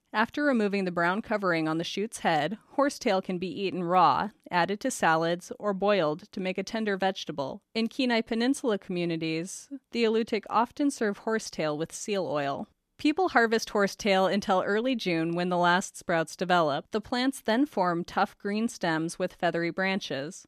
After removing the brown covering on the shoot's head, horsetail can be eaten raw, added to salads, or boiled to make a tender vegetable. In Kenai Peninsula communities, the Aleutic often serve horsetail with seal oil. People harvest horsetail until early June when the last sprouts develop. The plants then form tough green stems with feathery branches.